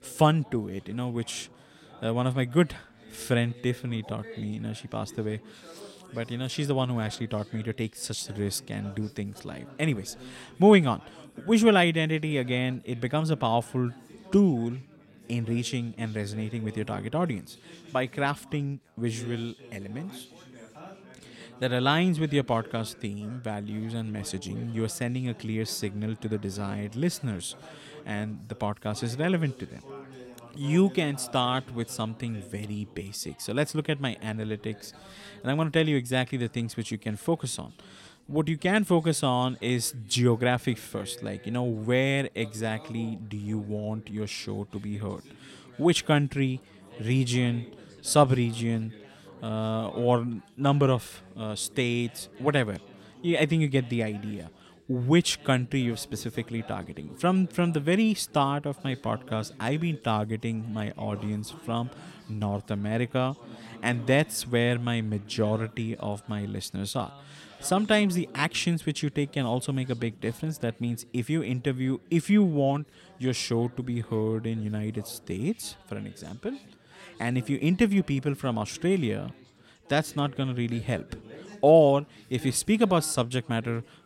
fun to it, you know, which. Uh, one of my good friend Tiffany taught me you know she passed away. but you know she's the one who actually taught me to take such risk and do things live. anyways, moving on, visual identity again, it becomes a powerful tool in reaching and resonating with your target audience by crafting visual elements that aligns with your podcast theme, values and messaging, you are sending a clear signal to the desired listeners and the podcast is relevant to them. You can start with something very basic. So let's look at my analytics and I'm going to tell you exactly the things which you can focus on. What you can focus on is geographic first, like you know where exactly do you want your show to be heard? Which country, region, subregion, uh, or number of uh, states, whatever? Yeah, I think you get the idea which country you're specifically targeting from from the very start of my podcast i've been targeting my audience from north america and that's where my majority of my listeners are sometimes the actions which you take can also make a big difference that means if you interview if you want your show to be heard in united states for an example and if you interview people from australia that's not going to really help or if you speak about subject matter